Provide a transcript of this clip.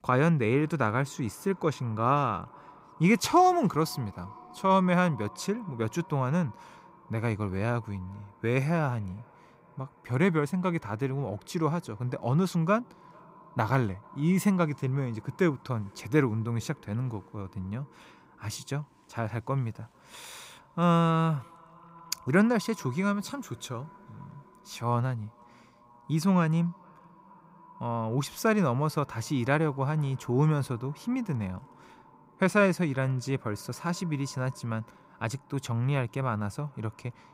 과연 내일도 나갈 수 있을 것인가? 이게 처음은 그렇습니다. 처음에 한 며칠, 뭐 몇주 동안은 내가 이걸 왜 하고 있니? 왜 해야 하니? 막 별의별 생각이 다 들면 억지로 하죠 근데 어느 순간 나갈래 이 생각이 들면 이제 그때부터는 제대로 운동이 시작되는 거거든요 아시죠? 잘할 겁니다 아, 어, 이런 날씨에 조깅하면 참 좋죠 음, 시원하니 이송아님 어, 50살이 넘어서 다시 일하려고 하니 좋으면서도 힘이 드네요 회사에서 일한 지 벌써 40일이 지났지만 아직도 정리할 게 많아서 이렇게